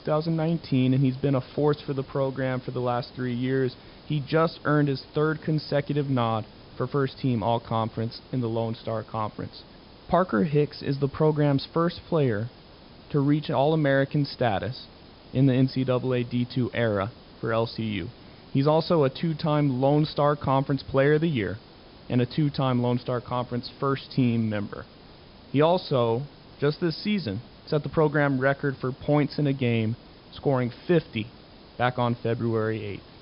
and he's been a force for the program for the last three years. He just earned his third consecutive nod for first team all conference in the Lone Star Conference. Parker Hicks is the program's first player to reach All American status in the NCAA D2 era for LCU. He's also a two time Lone Star Conference Player of the Year and a two time Lone Star Conference first team member. He also, just this season, set the program record for points in a game, scoring 50 back on February 8th.